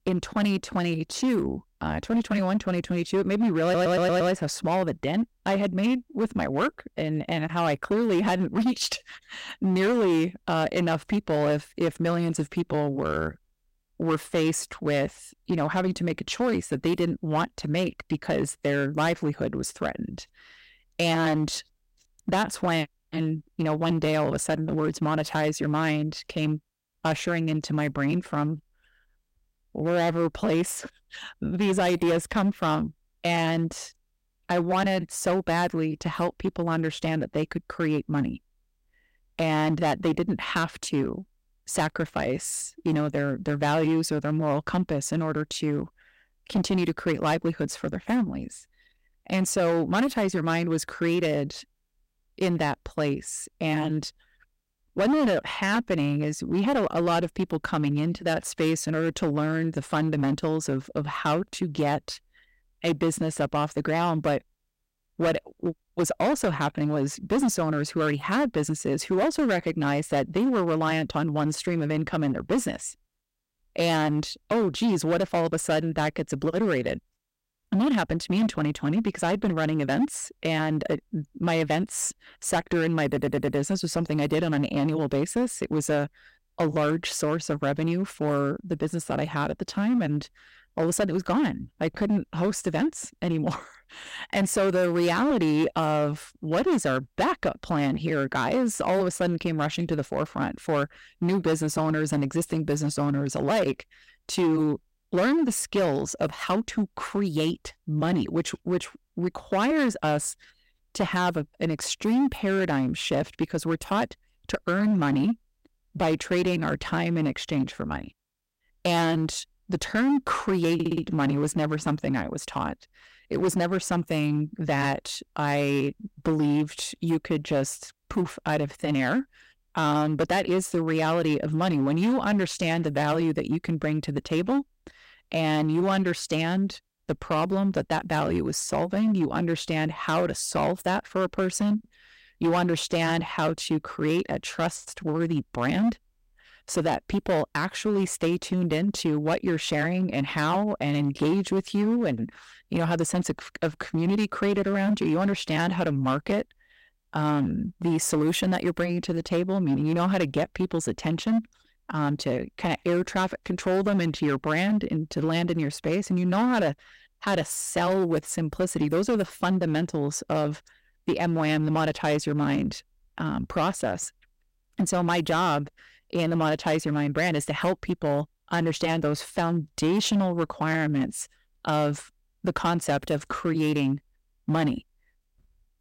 2022 it made me realize how small of a dent I had made with my work and and how I clearly hadn't reached nearly uh, enough people if if millions of people were were faced with you know having to make a choice that they didn't want to make because their livelihood was threatened and that's when you know one day all of a sudden the words monetize your mind came ushering into my brain from wherever place these ideas come from and i wanted so badly to help people understand that they could create money and that they didn't have to sacrifice, you know, their their values or their moral compass in order to continue to create livelihoods for their families. And so Monetize Your Mind was created in that place. And what ended up happening is we had a, a lot of people coming into that space in order to learn the fundamentals of of how to get a business up off the ground. But what was also happening was business owners who already had businesses who also recognized that they were reliant on one stream of income in their business, and oh, geez, what if all of a sudden that gets obliterated? And that happened to me in 2020 because I'd been running events, and my events sector in my business was something I did on an annual basis. It was a a large source of revenue for the business that I had at the time, and all of a sudden it was gone. I couldn't host events anymore. And so the reality of what is our backup plan here guys all of a sudden came rushing to the forefront for new business owners and existing business owners alike to learn the skills of how to create money which which requires us to have a, an extreme paradigm shift because we're taught to earn money by trading our time in exchange for money. And the term create money was never something I was taught. It was never something that I believed you could just poof out of thin air. Um, but that is the reality of money. When you understand the value that you can bring to the table and you understand the problem that that value is solving, you understand how to solve that for a person, you understand how to create a trustworthy brand so that people actually stay tuned into what you're sharing and how and engage with you and you know have the sense of, of community created around you you understand how to market um, the solution that you're bringing to the table meaning you know how to get people's attention um, to kind of air traffic control them into your brand and to land in your space and you know how to how to sell with simplicity those are the fundamentals of the mym the monetize your mind um, process and so my job and the monetize your mind brand is to help people understand those foundational requirements of the concept of creating money